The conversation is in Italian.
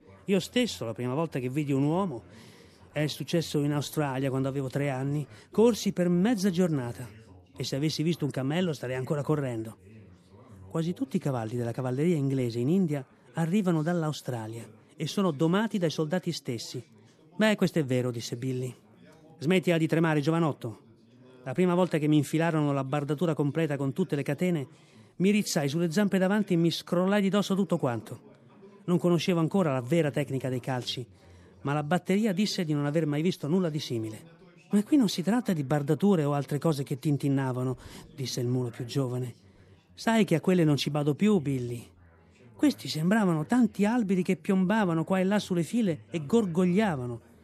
Io stesso, la prima volta che vidi un uomo, è successo in Australia quando avevo tre anni, corsi per mezza giornata. E se avessi visto un cammello, starei ancora correndo. Quasi tutti i cavalli della cavalleria inglese in India arrivano dall'Australia e sono domati dai soldati stessi. Beh, questo è vero, disse Billy. Smetti di tremare, giovanotto. La prima volta che mi infilarono la bardatura completa con tutte le catene. Mi rizzai sulle zampe davanti e mi scrollai di dosso tutto quanto. Non conoscevo ancora la vera tecnica dei calci, ma la batteria disse di non aver mai visto nulla di simile. «Ma qui non si tratta di bardature o altre cose che tintinnavano», disse il mulo più giovane. «Sai che a quelle non ci vado più, Billy. Questi sembravano tanti alberi che piombavano qua e là sulle file e gorgogliavano.